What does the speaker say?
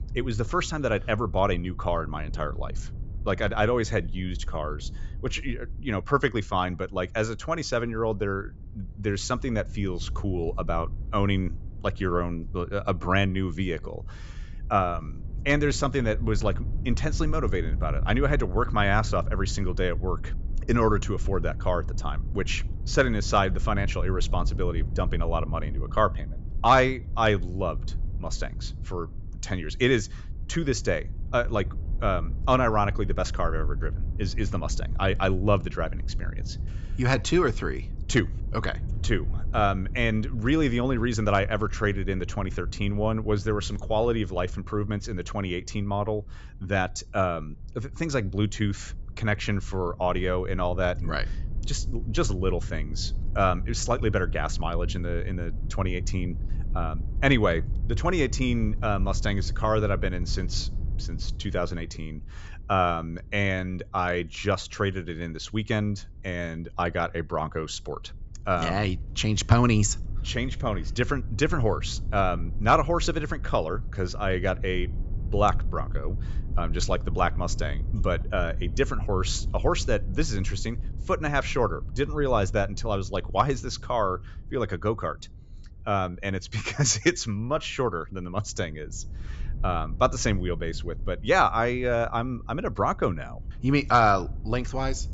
it was the first time that I'd ever bought a new car in my entire life. Like I'd I'd always had used cars, which you know, perfectly fine. But like as a 27 year old, there there's something that feels cool about owning like your own a brand new vehicle. and there's something that was like intensely motivating about it i knew i had to work my ass off every single day at work in order to afford that car at the time which setting aside the financial irresponsibility of dumping a lot of money into a car payment i i loved mustangs for 10 years it is to this day uh, like um, unironically the best car i've ever driven is, is the mustang I, I love the driving experience you had two or three 2. Okay, 2. Um and really the only reason that I ever traded in the 2013 one was there were some quality of life improvements in the 2018 model that um th- things like bluetooth connection for audio and all that. Right. Just just little things. Um it was slightly better gas mileage in the in the 2018 um anyway, the 2018 um, Mustang is the car that I've been in since since 2018, um, and I just traded it in this weekend, and I got a Bronco Sport. Um, yeah, change ponies, change ponies, different different horse. Um, not a horse of a different color because I got a black Bronco, um, just like the black Mustang, but uh, a different horse. A horse that this is interesting. Foot and a half shorter. Didn't realize that until I was like, why is this car feel like a go kart? Um, and it's because it's much shorter than the Mustang is. Um, about the same wheelbase width but yeah I, uh, i'm i I'm in a bronco now you mean uh, lengthwise